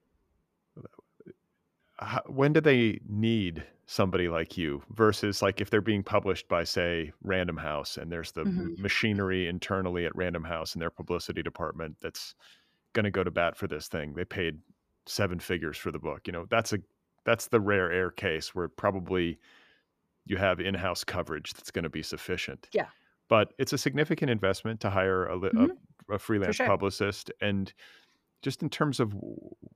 when do they need somebody like you versus like if they're being published by say Random House and there's the mm-hmm. machinery internally at Random House and their publicity department that's going to go to bat for this thing they paid seven figures for the book you know that's a that's the rare air case where probably you have in-house coverage that's going to be sufficient yeah but it's a significant investment to hire a li- mm-hmm. a, a freelance sure. publicist and just in terms of